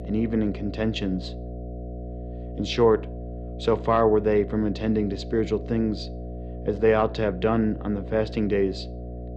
and even in contentions. In short, so far were they from attending to spiritual things as they ought to have done on the fasting days